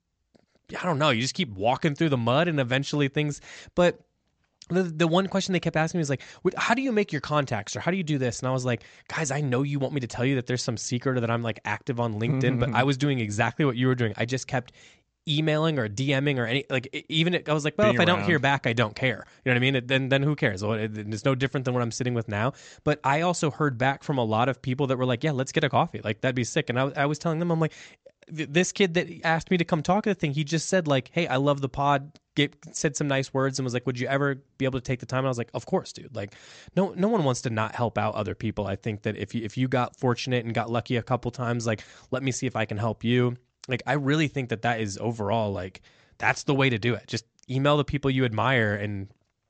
i don't know you just keep walking through the mud and eventually things but the, the one question they kept asking me was like how do you make your contacts or how do you do this and i was like guys i know you want me to tell you that there's some secret or that i'm like active on linkedin but i was doing exactly what you were doing i just kept emailing or dming or any like even it, i was like well be if around. i don't hear back i don't care you know what i mean it, then then who cares it's no different than what i'm sitting with now but i also heard back from a lot of people that were like yeah let's get a coffee like that'd be sick and i, I was telling them i'm like this kid that asked me to come talk to the thing he just said like hey i love the pod get, said some nice words and was like would you ever be able to take the time and i was like of course dude like no no one wants to not help out other people i think that if you if you got fortunate and got lucky a couple times like let me see if i can help you like, I really think that that is overall like, that's the way to do it. Just email the people you admire and